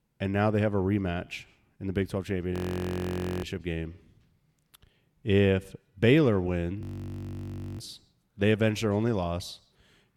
and now they have a rematch in the Big Twelve Championship Game. If Baylor wins, they avenge their only loss.